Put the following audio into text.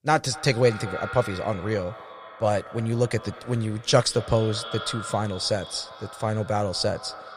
not to take away and think Puffy is unreal, but when you look at the, when you juxtapose the two final sets, the final battle sets,